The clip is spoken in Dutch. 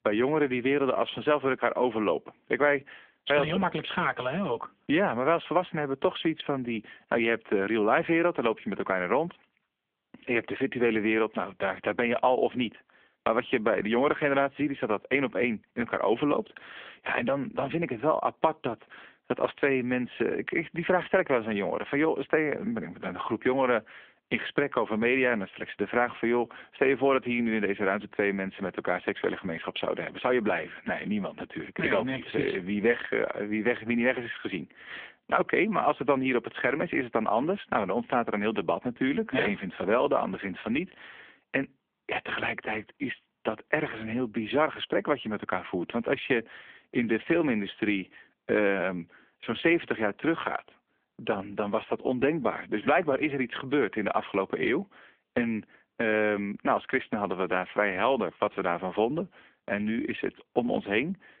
bij jongeren die werelden als vanzelf voor elkaar overlopen. Ze dus kunnen heel als, makkelijk schakelen hè, ook. Ja, maar wij als volwassenen hebben toch zoiets van die... Nou, je hebt de real life wereld, daar loop je met elkaar in rond je hebt de virtuele wereld, nou, daar, daar ben je al of niet. Maar wat je bij de jongere generatie ziet, is dat dat één op één in elkaar overloopt. Ja, en dan, dan vind ik het wel apart dat, dat als twee mensen... Ik, die vraag stel ik wel eens aan jongeren. Van joh, stel je... ben ik met een groep jongeren in gesprek over media. En dan stel ik ze de vraag van joh, stel je voor dat hier nu in deze ruimte... twee mensen met elkaar seksuele gemeenschap zouden hebben. Zou je blijven? Nee, niemand natuurlijk. Nee, ik ook nee, niet. Wie, weg, wie, weg, wie niet weg is, is gezien. Nou oké, okay, maar als het dan hier op het scherm is, is het dan anders? Nou, dan ontstaat er een heel debat natuurlijk. De ja? een vindt van wel, de ander vindt van niet. En ja, tegelijkertijd is dat ergens een heel bizar gesprek wat je met elkaar voert. Want als je in de filmindustrie um, zo'n 70 jaar teruggaat, dan, dan was dat ondenkbaar. Dus blijkbaar is er iets gebeurd in de afgelopen eeuw. En um, nou, als christenen hadden we daar vrij helder wat we daarvan vonden. En nu is het om ons heen.